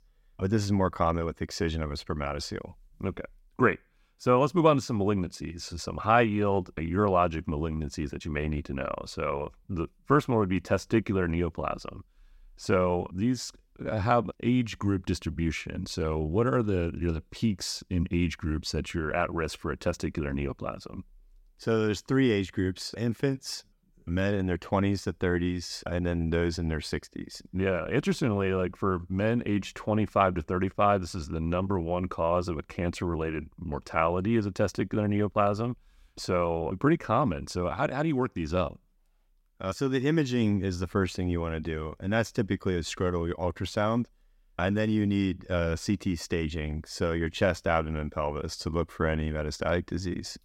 but this is more common with excision of a spermatocele. Okay, great. So let's move on to some malignancies, so some high yield uh, urologic malignancies that you may need to know. So the first one would be testicular neoplasm. So these have age group distribution. So what are the, you know, the peaks in age groups that you're at risk for a testicular neoplasm? So there's three age groups, infants, men in their 20s to 30s and then those in their 60s yeah interestingly like for men aged 25 to 35 this is the number one cause of a cancer related mortality is a testicular neoplasm so pretty common so how, how do you work these out uh, so the imaging is the first thing you want to do and that's typically a scrotal ultrasound and then you need uh, CT staging, so your chest, abdomen, and pelvis to look for any metastatic disease.